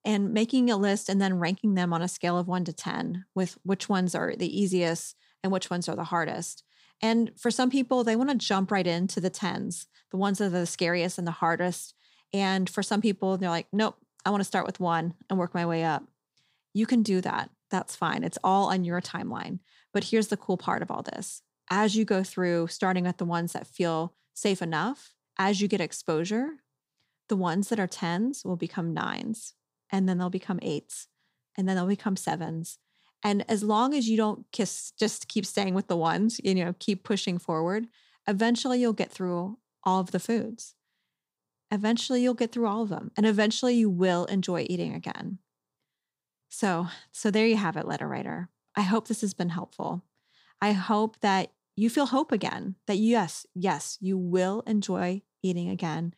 And making a list and then ranking them on a scale of one to 10 with which ones are the easiest and which ones are the hardest. And for some people, they want to jump right into the 10s, the ones that are the scariest and the hardest. And for some people, they're like, nope, I want to start with one and work my way up. You can do that. That's fine. It's all on your timeline. But here's the cool part of all this. As you go through starting at the ones that feel safe enough, as you get exposure, the ones that are tens will become nines and then they'll become eights and then they'll become sevens. And as long as you don't kiss just keep staying with the ones, you know keep pushing forward, eventually you'll get through all of the foods. Eventually, you'll get through all of them. and eventually you will enjoy eating again so so there you have it letter writer i hope this has been helpful i hope that you feel hope again that yes yes you will enjoy eating again